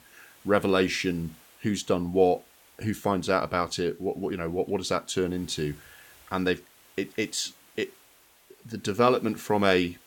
revelation who's done what who finds out about it what, what you know what, what does that turn into and they've it, it's it the development from a